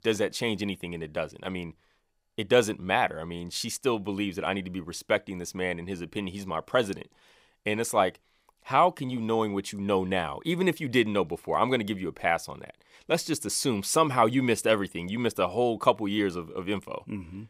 does that change anything and it doesn't i mean it doesn't matter i mean she still believes that i need to be respecting this man in his opinion he's my president and it's like how can you knowing what you know now, even if you didn't know before, I'm going to give you a pass on that. Let's just assume somehow you missed everything. You missed a whole couple years of, of info. Mm-hmm.